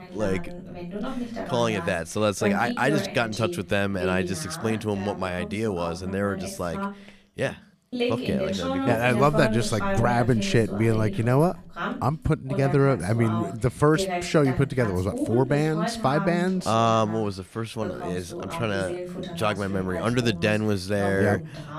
like calling it that. So that's like, I, I just got in touch with them and I just explained to them what my idea was. And they were just like, yeah, fuck it. Yeah. Like, that'd be cool. Yeah, and I so. love that just like grabbing shit and being like, you know what? I'm putting together. A, I mean, the first show you put together was what four bands, five bands? Um, what was the first one? Is I'm trying to jog my memory. Under the Den was there. Yeah.